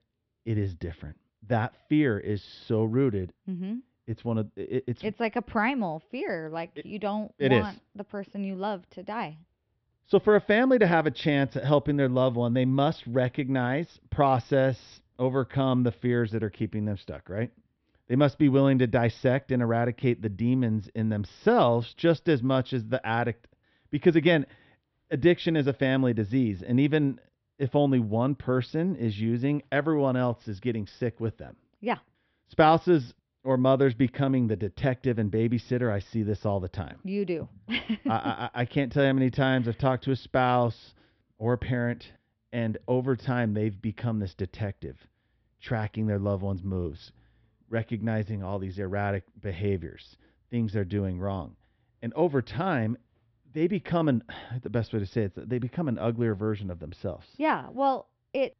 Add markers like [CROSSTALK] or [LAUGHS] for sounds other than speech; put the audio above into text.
it is different. That fear is so rooted; mm-hmm. it's one of it, it's. It's like a primal fear, like it, you don't. It want is. the person you love to die. So, for a family to have a chance at helping their loved one, they must recognize, process, overcome the fears that are keeping them stuck. Right? They must be willing to dissect and eradicate the demons in themselves, just as much as the addict, because again addiction is a family disease and even if only one person is using everyone else is getting sick with them yeah spouses or mothers becoming the detective and babysitter i see this all the time you do [LAUGHS] I, I, I can't tell you how many times i've talked to a spouse or a parent and over time they've become this detective tracking their loved ones moves recognizing all these erratic behaviors things they're doing wrong and over time they become an the best way to say it's they become an uglier version of themselves yeah well it